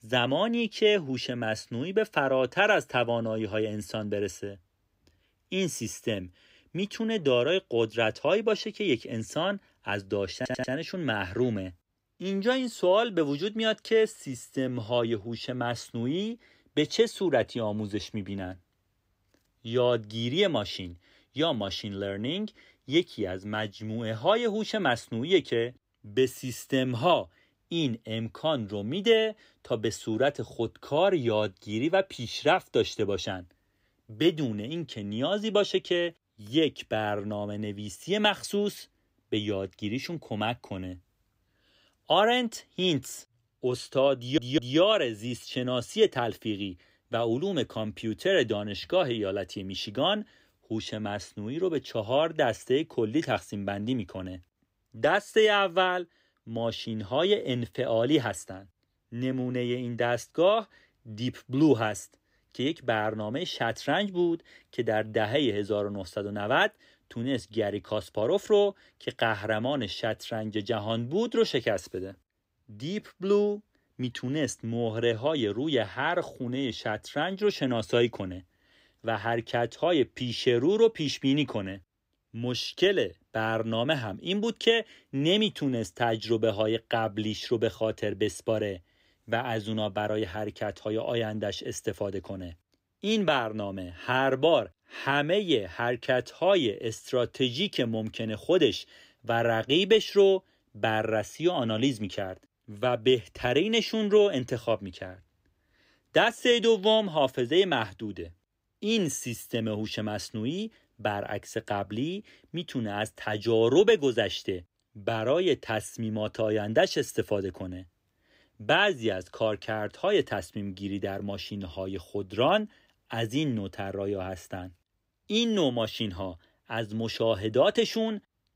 زمانی که هوش مصنوعی به فراتر از توانایی های انسان برسه این سیستم میتونه دارای قدرت باشه که یک انسان از داشتنشون محرومه اینجا این سوال به وجود میاد که سیستم های هوش مصنوعی به چه صورتی آموزش میبینن یادگیری ماشین یا ماشین لرنینگ یکی از مجموعه های هوش مصنوعی که به سیستم ها این امکان رو میده تا به صورت خودکار یادگیری و پیشرفت داشته باشن بدون اینکه نیازی باشه که یک برنامه نویسی مخصوص به یادگیریشون کمک کنه آرنت هینتس استادیار زیستشناسی تلفیقی و علوم کامپیوتر دانشگاه ایالتی میشیگان هوش مصنوعی رو به چهار دسته کلی تقسیم بندی میکنه دسته اول ماشین های انفعالی هستند. نمونه این دستگاه دیپ بلو هست که یک برنامه شطرنج بود که در دهه 1990 تونست گری کاسپاروف رو که قهرمان شطرنج جهان بود رو شکست بده. دیپ بلو میتونست مهره های روی هر خونه شطرنج رو شناسایی کنه و حرکت های رو رو پیشبینی کنه. مشکل برنامه هم این بود که نمیتونست تجربه های قبلیش رو به خاطر بسپاره و از اونا برای حرکت های آیندش استفاده کنه این برنامه هر بار همه حرکت های استراتژیک ممکن خودش و رقیبش رو بررسی و آنالیز می کرد و بهترینشون رو انتخاب می کرد دسته دوم حافظه محدوده این سیستم هوش مصنوعی برعکس قبلی میتونه از تجارب گذشته برای تصمیمات آیندهش استفاده کنه بعضی از کارکردهای تصمیم گیری در ماشین های خودران از این نوع ترایا تر هستند. این نوع ماشین ها از مشاهداتشون